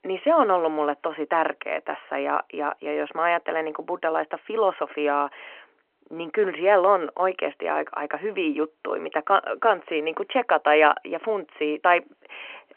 niin se on ollut mulle tosi tärkeä tässä. Ja, ja, ja jos mä ajattelen niinku buddhalaista filosofiaa, niin kyllä siellä on oikeasti aika, aika hyviä juttuja, mitä kansiin niinku tsekata ja, ja funtsii. Tai